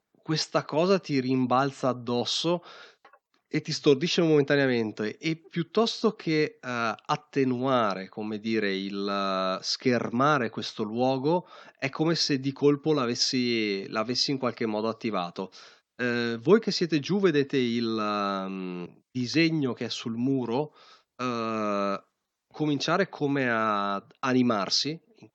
questa cosa ti rimbalza addosso, e ti stordisce momentaneamente, e piuttosto che uh, attenuare, come dire, il uh, schermare questo luogo è come se di colpo l'avessi, l'avessi in qualche modo attivato. Uh, voi che siete giù, vedete il um, disegno che è sul muro. Uh, cominciare come a animarsi in